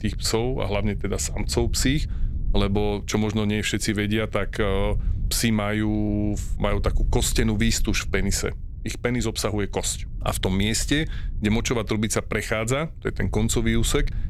tých psov, a hlavne teda samcov psích, lebo čo možno nie všetci vedia, tak uh, psi majú, majú takú kostenú výstuž v penise ich penis obsahuje kosť. A v tom mieste, kde močová trubica prechádza, to je ten koncový úsek,